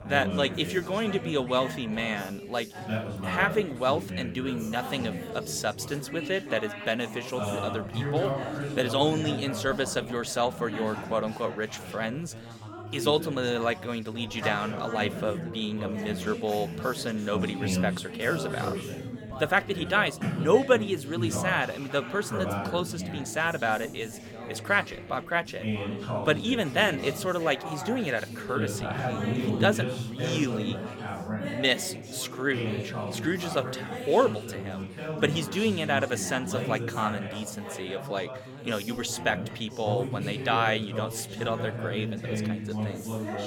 that like if you're going to be a wealthy man, like having wealth and doing nothing of, of substance with it that is beneficial to other people, that is only in service of yourself or your quote unquote rich friends, is ultimately like going to lead you down a life of being a miserable person nobody respects or cares about the fact that he dies nobody is really sad i mean the person that's the closest to being sad about it is is cratchit bob cratchit but even then it's sort of like he's doing it out of courtesy he doesn't really miss scrooge scrooge is a t- horrible to him but he's doing it out of a sense of like common decency of like you know you respect people when they die and you don't spit on their grave and those kinds of things